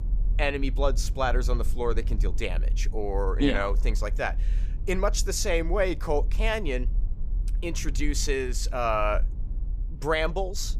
enemy blood splatters on the floor that can deal damage or, you yeah. know, things like that. In much the same way, Colt Canyon introduces uh, brambles